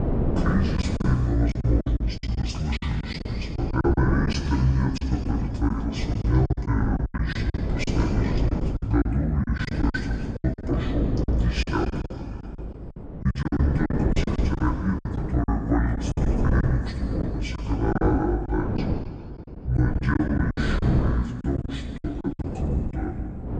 Кризис в время возможности. Вы слышали, что несмотря на весь трендец, который творился у меня, например, в личной профессиональной жизни в этом году, я считаю, что этот год прошел на десятку. И дело не только в психотерапии, на которой валил столько денег, что можно себе гонорары отдать, но дело еще и в том, что это круто